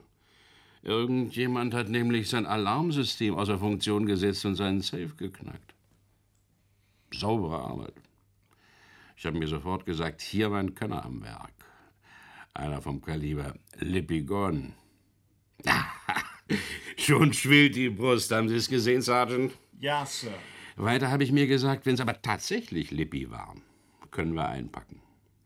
Irgendjemand hat nämlich sein Alarmsystem außer Funktion gesetzt und seinen Safe geknackt. Saubere Arbeit. Ich habe mir sofort gesagt: hier war ein Könner am Werk. Einer vom Kaliber Lippigon. schon schwillt die Brust. Haben Sie es gesehen, Sergeant? Ja, Sir. Weiter habe ich mir gesagt, wenn es aber tatsächlich Lippi war, können wir einpacken.